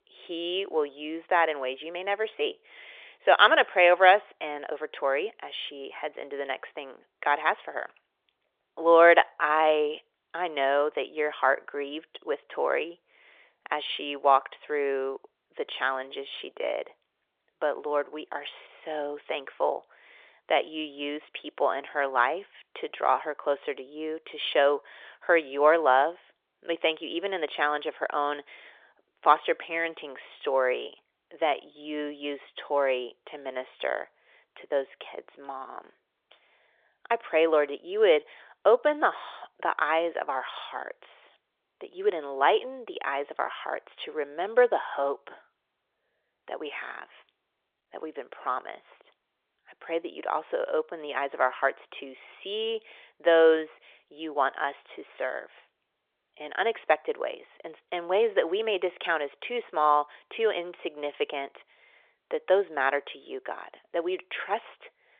he will use that in ways you may never see so i'm going to pray over us and over tori as she heads into the next thing god has for her lord i i know that your heart grieved with tori as she walked through the challenges she did but lord we are so thankful that you use people in her life to draw her closer to you, to show her your love. We thank you even in the challenge of her own foster parenting story, that you use Tori to minister to those kids mom. I pray, Lord, that you would open the the eyes of our hearts, that you would enlighten the eyes of our hearts to remember the hope that we have, that we've been promised. I pray that you'd also open the eyes of our hearts to see those you want us to serve in unexpected ways, and in, in ways that we may discount as too small, too insignificant, that those matter to you, God. That we trust